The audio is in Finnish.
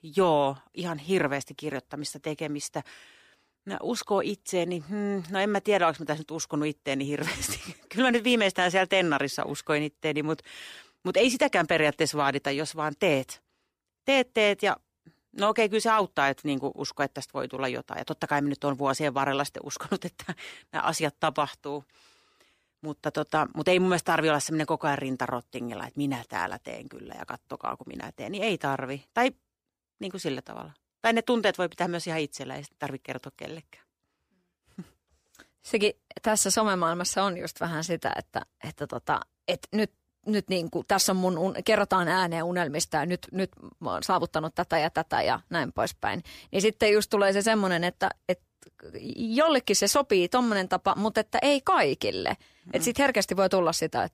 joo, ihan hirveästi kirjoittamista, tekemistä, No, usko itseeni. Hmm. No en mä tiedä, olenko mä tässä nyt uskonut itseeni hirveästi. Kyllä mä nyt viimeistään siellä tennarissa uskoin itseeni, mutta, mutta ei sitäkään periaatteessa vaadita, jos vaan teet. Teet, teet ja no okei, kyllä se auttaa, että niinku usko, että tästä voi tulla jotain. Ja totta kai mä nyt on vuosien varrella sitten uskonut, että nämä asiat tapahtuu. Mutta, tota, mutta ei mun mielestä tarvi olla semmoinen koko ajan rintarottingilla, että minä täällä teen kyllä ja kattokaa, kun minä teen. Niin ei tarvi. Tai niinku sillä tavalla. Tai ne tunteet voi pitää myös ihan itsellä, ei tarvitse kertoa kellekään. Sekin tässä somemaailmassa on just vähän sitä, että, että tota, et nyt, nyt niinku, tässä on mun un, kerrotaan ääneen unelmista ja nyt, nyt olen saavuttanut tätä ja tätä ja näin poispäin. Niin sitten just tulee se semmoinen, että, että jollekin se sopii tommoinen tapa, mutta että ei kaikille. Mm-hmm. Että sitten herkästi voi tulla sitä,